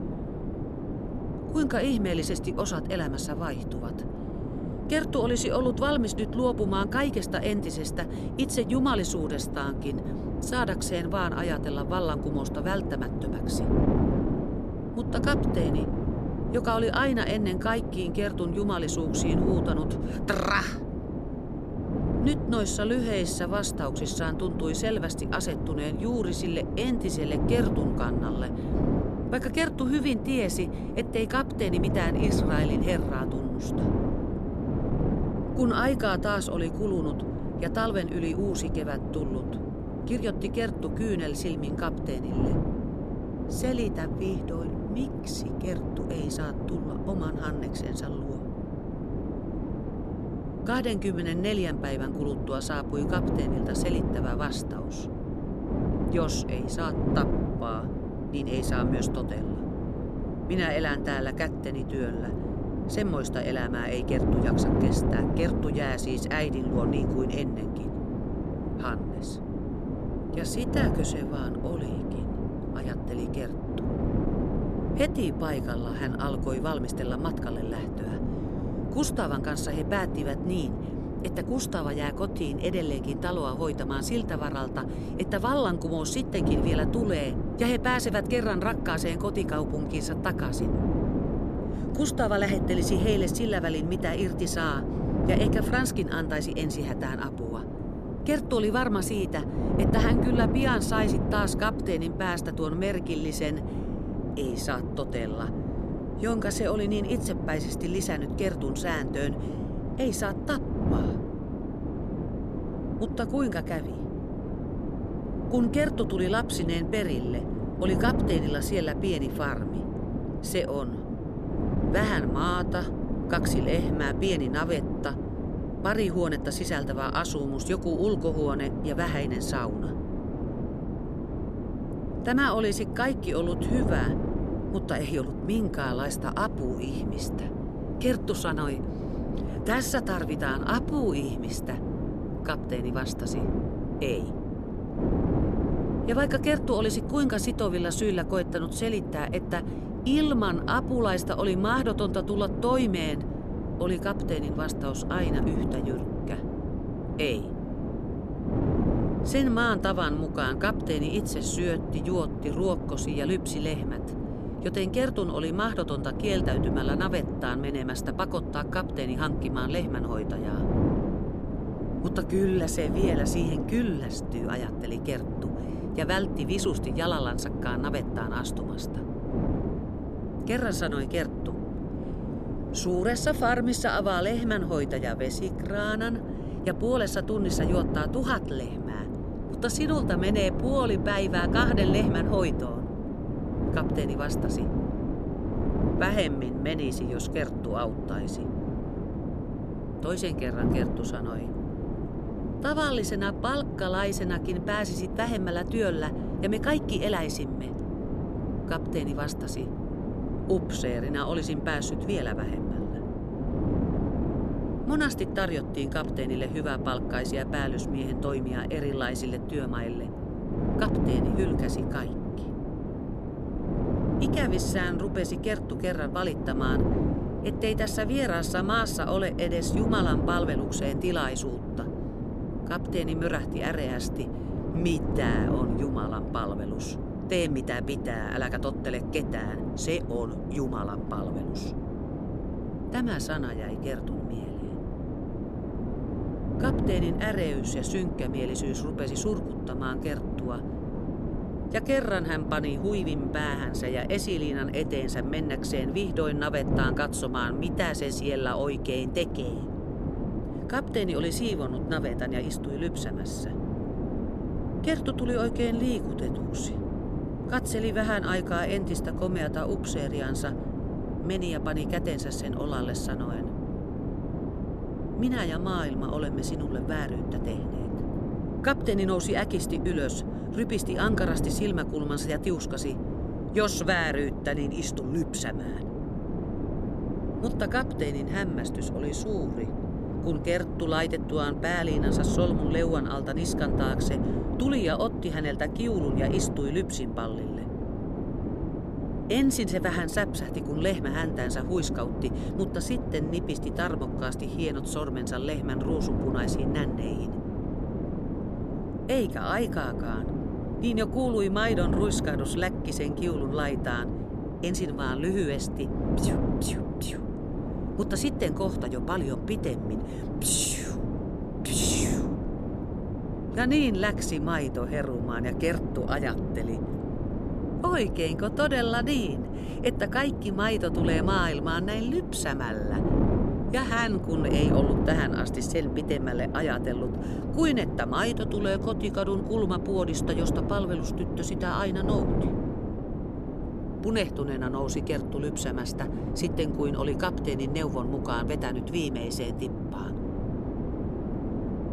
Kuinka ihmeellisesti osat elämässä vaihtuvat. Kerttu olisi ollut valmis nyt luopumaan kaikesta entisestä, itse jumalisuudestaankin, saadakseen vaan ajatella vallankumousta välttämättömäksi. Mutta kapteeni, joka oli aina ennen kaikkiin kertun jumalisuuksiin huutanut, tra! Nyt noissa lyheissä vastauksissaan tuntui selvästi asettuneen juuri sille entiselle kertun kannalle, vaikka kerttu hyvin tiesi, ettei kapteeni mitään Israelin herraa tunnusta. Kun aikaa taas oli kulunut ja talven yli uusi kevät tullut, kirjoitti Kerttu kyynel silmin kapteenille. Selitä vihdoin, miksi Kerttu ei saa tulla oman hanneksensa luo. 24 päivän kuluttua saapui kapteenilta selittävä vastaus. Jos ei saa tappaa, niin ei saa myös totella. Minä elän täällä kätteni työllä. Semmoista elämää ei Kerttu jaksa kestää. Kerttu jää siis äidin luo niin kuin ennenkin. Hannes. Ja sitäkö se vaan olikin, ajatteli Kerttu. Heti paikalla hän alkoi valmistella matkalle lähtöä. Kustavan kanssa he päättivät niin, että Kustava jää kotiin edelleenkin taloa hoitamaan siltä varalta, että vallankumous sittenkin vielä tulee ja he pääsevät kerran rakkaaseen kotikaupunkiinsa takaisin. Kustava lähettelisi heille sillä välin, mitä irti saa, ja ehkä Franskin antaisi ensihätään apua. Kerttu oli varma siitä, että hän kyllä pian saisi taas kapteenin päästä tuon merkillisen, ei saa totella, jonka se oli niin itsepäisesti lisännyt kertun sääntöön, ei saa tappaa. Mutta kuinka kävi? Kun kerttu tuli lapsineen perille, oli kapteenilla siellä pieni farmi. Se on vähän maata, kaksi lehmää, pieni navetta, pari huonetta sisältävä asumus, joku ulkohuone ja vähäinen sauna. Tämä olisi kaikki ollut hyvää, mutta ei ollut minkäänlaista apuihmistä. Kerttu sanoi, tässä tarvitaan apuihmistä. Kapteeni vastasi, ei. Ja vaikka Kerttu olisi kuinka sitovilla syillä koettanut selittää, että ilman apulaista oli mahdotonta tulla toimeen, oli kapteenin vastaus aina yhtä jyrkkä. Ei. Sen maan tavan mukaan kapteeni itse syötti, juotti, ruokkosi ja lypsi lehmät joten kertun oli mahdotonta kieltäytymällä navettaan menemästä pakottaa kapteeni hankkimaan lehmänhoitajaa. Mutta kyllä se vielä siihen kyllästyy, ajatteli Kerttu, ja vältti visusti jalallansakkaan navettaan astumasta. Kerran sanoi Kerttu, suuressa farmissa avaa lehmänhoitaja vesikraanan ja puolessa tunnissa juottaa tuhat lehmää, mutta sinulta menee puoli päivää kahden lehmän hoitoon. Kapteeni vastasi, Vähemmin menisi, jos Kerttu auttaisi. Toisen kerran Kerttu sanoi, Tavallisena palkkalaisenakin pääsisit vähemmällä työllä ja me kaikki eläisimme. Kapteeni vastasi, Upseerina olisin päässyt vielä vähemmällä. Monasti tarjottiin kapteenille hyvää palkkaisia päälysmiehen toimia erilaisille työmaille. Kapteeni hylkäsi kaikki ikävissään rupesi kerttu kerran valittamaan, ettei tässä vieraassa maassa ole edes Jumalan palvelukseen tilaisuutta. Kapteeni mörähti äreästi, mitä on Jumalan palvelus. Tee mitä pitää, äläkä tottele ketään, se on Jumalan palvelus. Tämä sana jäi kertun mieleen. Kapteenin äreys ja synkkämielisyys rupesi surkuttamaan kerttua, ja kerran hän pani huivin päähänsä ja esiliinan eteensä mennäkseen vihdoin navettaan katsomaan, mitä se siellä oikein tekee. Kapteeni oli siivonut navetan ja istui lypsämässä. Kerttu tuli oikein liikutetuksi. Katseli vähän aikaa entistä komeata upseeriansa, meni ja pani kätensä sen olalle sanoen. Minä ja maailma olemme sinulle vääryyttä tehneet. Kapteeni nousi äkisti ylös, rypisti ankarasti silmäkulmansa ja tiuskasi, jos vääryyttä, niin istu lypsämään. Mutta kapteenin hämmästys oli suuri, kun kerttu laitettuaan pääliinansa solmun leuan alta niskan taakse, tuli ja otti häneltä kiulun ja istui lypsin pallille. Ensin se vähän säpsähti, kun lehmä häntänsä huiskautti, mutta sitten nipisti tarmokkaasti hienot sormensa lehmän ruusunpunaisiin nänneihin. Eikä aikaakaan, niin jo kuului maidon ruiskahdus läkkisen kiulun laitaan, ensin vaan lyhyesti, piu, piu, piu. mutta sitten kohta jo paljon pitemmin. Piu, piu. Ja niin läksi maito herumaan ja Kerttu ajatteli, oikeinko todella niin, että kaikki maito tulee maailmaan näin lypsämällä? Ja hän, kun ei ollut tähän asti sen pitemmälle ajatellut, kuin että maito tulee kotikadun kulmapuodista, josta palvelustyttö sitä aina nouti. Punehtuneena nousi Kerttu lypsämästä, sitten kuin oli kapteenin neuvon mukaan vetänyt viimeiseen tippaan.